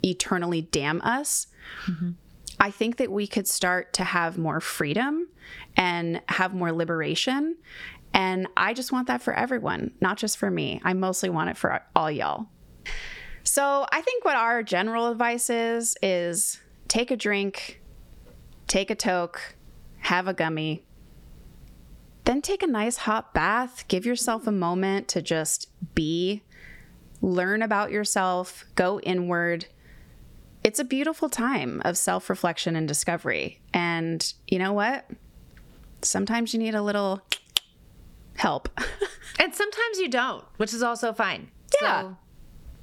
eternally damn us, mm-hmm. I think that we could start to have more freedom and have more liberation. And I just want that for everyone, not just for me. I mostly want it for all y'all. So, I think what our general advice is is take a drink, take a toke, have a gummy, then take a nice hot bath, give yourself a moment to just be learn about yourself, go inward. It's a beautiful time of self reflection and discovery. And you know what? Sometimes you need a little help, and sometimes you don't, which is also fine, yeah. So-